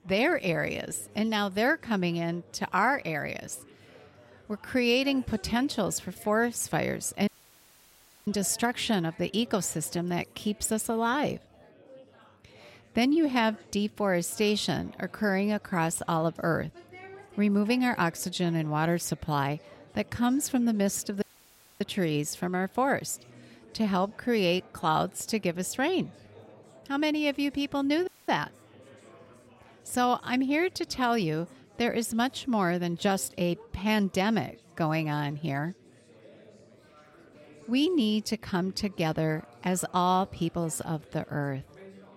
their areas and now they're coming in to our areas we're creating potentials for forest fires and destruction of the ecosystem that keeps us alive. Then you have deforestation occurring across all of Earth, removing our oxygen and water supply that comes from the mist of the trees from our forest to help create clouds to give us rain. How many of you people knew that? So I'm here to tell you there is much more than just a pandemic going on here. We need to come together as all peoples of the earth.